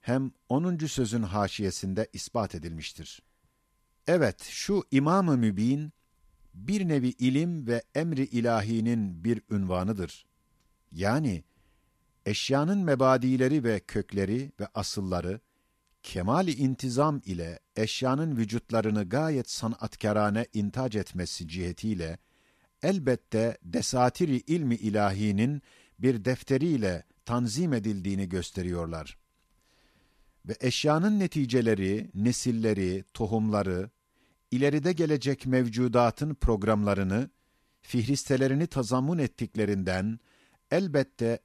hem 10. sözün haşiyesinde ispat edilmiştir. Evet, şu İmam-ı Mübin bir nevi ilim ve emri ilahinin bir ünvanıdır. Yani eşyanın mebadileri ve kökleri ve asılları kemali intizam ile eşyanın vücutlarını gayet sanatkarane intac etmesi cihetiyle elbette desatiri ilmi ilahinin bir defteriyle tanzim edildiğini gösteriyorlar. Ve eşyanın neticeleri, nesilleri, tohumları, İleride gelecek mevcudatın programlarını, fihristelerini tazammun ettiklerinden elbette